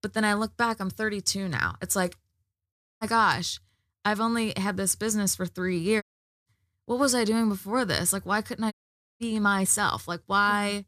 But then I look back, I'm 32 now. It's like, my gosh, I've only had this business for three years. What was I doing before this? Like, why couldn't I be myself? Like, why?